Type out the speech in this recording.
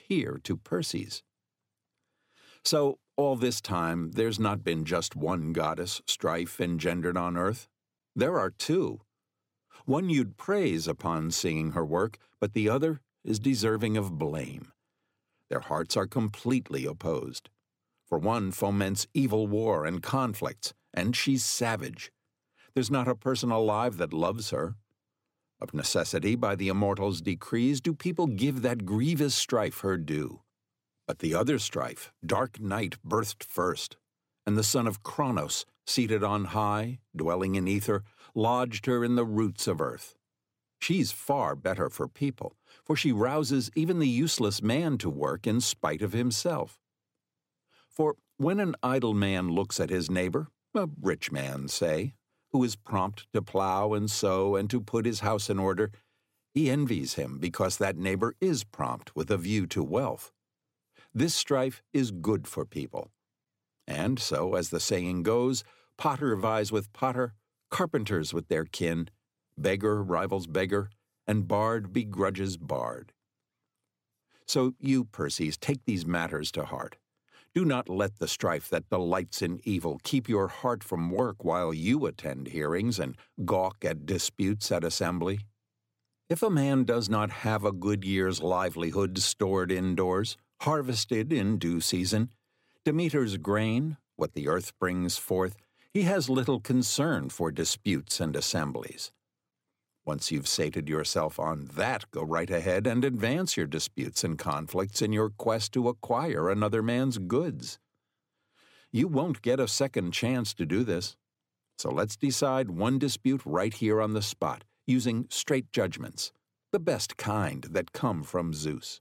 here to Perseus. So, all this time, there's not been just one goddess strife engendered on earth. There are two. One you'd praise upon seeing her work, but the other, is deserving of blame. Their hearts are completely opposed. For one foments evil war and conflicts, and she's savage. There's not a person alive that loves her. Of necessity, by the immortals' decrees, do people give that grievous strife her due. But the other strife, dark night, birthed first, and the son of Kronos, seated on high, dwelling in ether, lodged her in the roots of earth. She's far better for people, for she rouses even the useless man to work in spite of himself. For when an idle man looks at his neighbor, a rich man, say, who is prompt to plow and sow and to put his house in order, he envies him because that neighbor is prompt with a view to wealth. This strife is good for people. And so, as the saying goes, potter vies with potter, carpenters with their kin. Beggar rivals beggar, and bard begrudges bard. So, you, Perses, take these matters to heart. Do not let the strife that delights in evil keep your heart from work while you attend hearings and gawk at disputes at assembly. If a man does not have a good year's livelihood stored indoors, harvested in due season, Demeter's grain, what the earth brings forth, he has little concern for disputes and assemblies. Once you've sated yourself on that, go right ahead and advance your disputes and conflicts in your quest to acquire another man's goods. You won't get a second chance to do this. So let's decide one dispute right here on the spot, using straight judgments, the best kind that come from Zeus.